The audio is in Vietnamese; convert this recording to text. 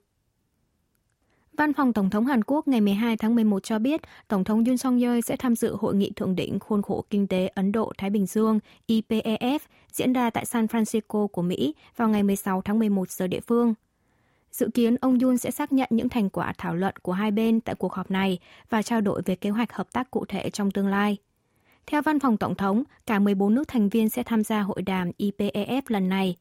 Văn phòng Tổng thống Hàn Quốc ngày 12 tháng 11 cho biết, Tổng thống Yoon Suk Yeol sẽ tham dự hội nghị thượng đỉnh khuôn khổ kinh tế Ấn Độ Thái Bình Dương (IPEF) diễn ra tại San Francisco của Mỹ vào ngày 16 tháng 11 giờ địa phương. Dự kiến ông Yoon sẽ xác nhận những thành quả thảo luận của hai bên tại cuộc họp này và trao đổi về kế hoạch hợp tác cụ thể trong tương lai. Theo văn phòng tổng thống, cả 14 nước thành viên sẽ tham gia hội đàm IPEF lần này.